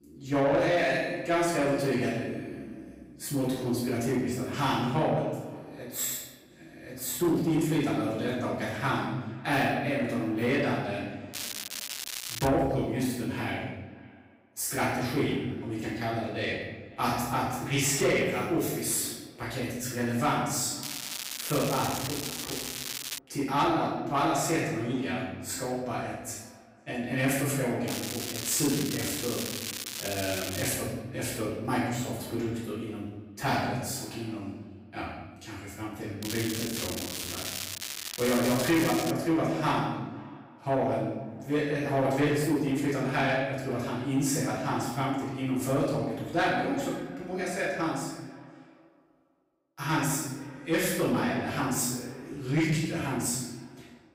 jag är ganska övertygad, smått konspiratoriskt, att han har ett... ett ett stort inflytande över detta och att han är en av de ledande bakom just den här strategin, om vi kan kalla det det. Att, att riskera Office-paketets relevans för att på, på, till alla, på alla sätt möjliga skapa ett, en, en efterfrågan och ett sug efter, eh, efter, efter Microsofts produkter inom Tablets och inom... Ja, kanske i framtiden, mobiltelefoner och sådär. Jag, jag, jag tror att han har, en, har ett väldigt stort inflytande här. Jag tror att han inser att hans framtid inom företaget och därmed också på, på många sätt hans, hans eftermäle, hans rykte, hans...